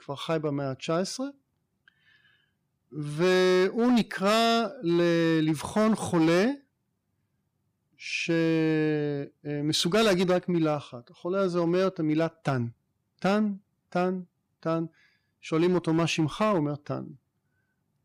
חי במאה ה-19 והוא נקרא לבחון חולה שמסוגל להגיד רק מילה אחת. החולה הזה אומר את המילה טאן. טאן, טאן, טאן. שואלים אותו מה שמך, הוא אומר טאן